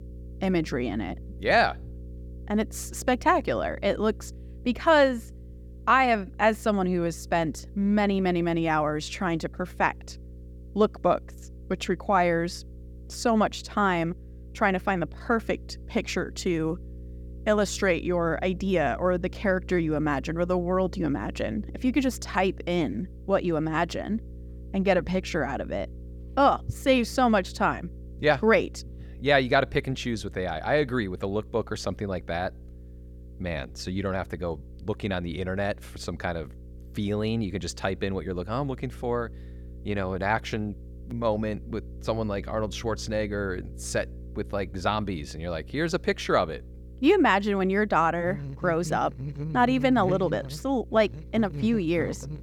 imagery in it yeah and it's spectacular it looks because I have, as someone who has spent many, many, many hours trying to perfect lookbooks, which requires so much time trying to find the perfect picture to illustrate your idea or the character you imagine or the world you imagine. If you could just type in what you imagine and get a picture out of it, oh, saves so much time. Yeah. Great. Yeah, you got to pick and choose with AI. I agree with a lookbook or something like that. Man, so you don't have to go looking on the internet for some kind of feeling. You can just type in what you're looking. Oh, I'm looking for, you know, an action moment with someone like Arnold Schwarzenegger, set with like zombies, and you're like, here's a picture of it. You imagine when your daughter grows up, not even a little bit, just a little, like in a few years,